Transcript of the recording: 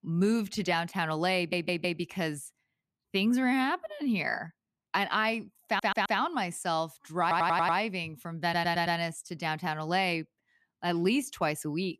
moved to downtown la because things were happening here and i found myself driving from venice to downtown la at least twice a